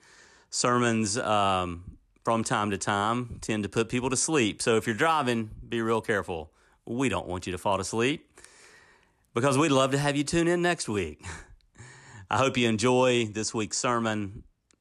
Sermons um, from time to time tend to put people to sleep. So if you're driving, be real careful. We don't want you to fall asleep because we'd love to have you tune in next week. I hope you enjoy this week's sermon,